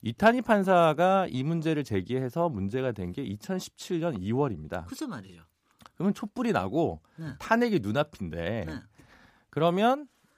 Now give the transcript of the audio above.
이탄희 판사가 이 문제를 제기해서 문제가 된게 2017년 2월입니다. 그죠, 말이죠. 그러면 촛불이 나고 네. 탄핵이 눈앞인데 네. 그러면